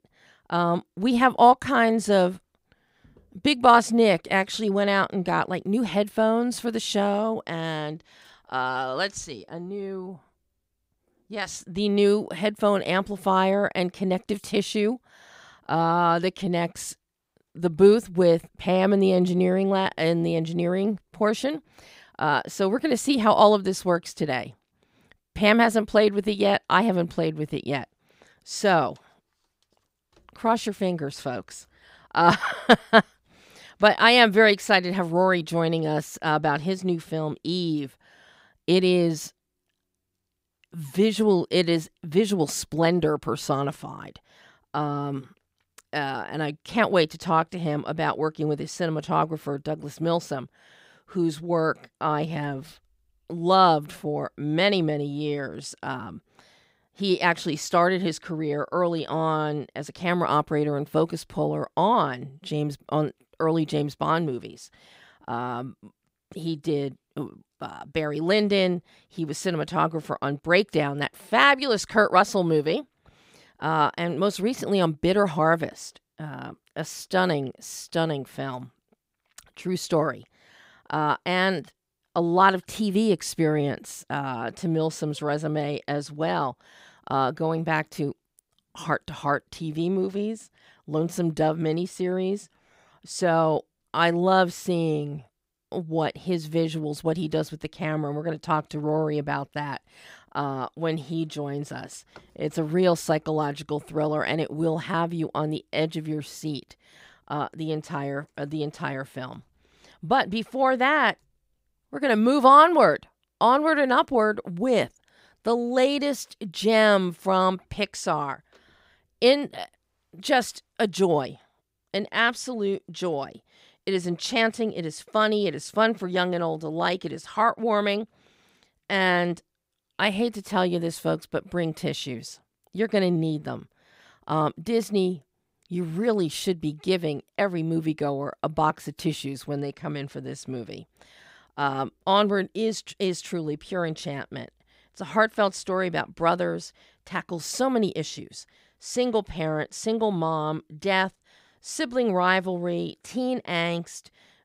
Um, we have all kinds of. Big Boss Nick actually went out and got like new headphones for the show. And uh, let's see, a new. Yes, the new headphone amplifier and connective tissue. Uh, that connects the booth with Pam and the engineering lab and the engineering portion. Uh, so we're going to see how all of this works today. Pam hasn't played with it yet. I haven't played with it yet. So cross your fingers folks. Uh, but I am very excited to have Rory joining us about his new film Eve. It is visual. It is visual splendor personified, um, uh, and I can't wait to talk to him about working with his cinematographer Douglas Milsom, whose work I have loved for many many years. Um, he actually started his career early on as a camera operator and focus puller on James on early James Bond movies. Um, he did uh, Barry Lyndon. He was cinematographer on Breakdown, that fabulous Kurt Russell movie. Uh, and most recently on bitter harvest uh, a stunning stunning film true story uh, and a lot of tv experience uh, to milsom's resume as well uh, going back to heart to heart tv movies lonesome dove mini series so i love seeing what his visuals what he does with the camera and we're going to talk to rory about that uh, when he joins us, it's a real psychological thriller, and it will have you on the edge of your seat uh, the entire uh, the entire film. But before that, we're going to move onward, onward and upward with the latest gem from Pixar. In just a joy, an absolute joy. It is enchanting. It is funny. It is fun for young and old alike. It is heartwarming, and. I hate to tell you this, folks, but bring tissues. You're going to need them. Um, Disney, you really should be giving every moviegoer a box of tissues when they come in for this movie. Um, Onward is, is truly pure enchantment. It's a heartfelt story about brothers, tackles so many issues single parent, single mom, death, sibling rivalry, teen angst,